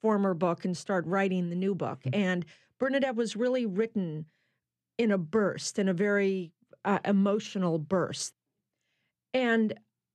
book and start writing the new book. and Bernadette was really written in a burst, in a very uh, emotional burst and